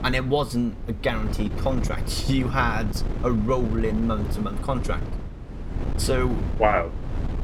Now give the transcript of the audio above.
And it wasn't a guaranteed contract, you had a rolling month to month contract. So,